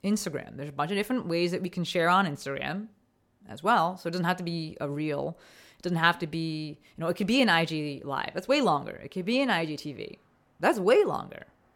instagram there's a bunch of different ways that we can share on instagram as well so it doesn't have to be a reel it doesn't have to be you know it could be an ig live that's way longer it could be an igtv that's way longer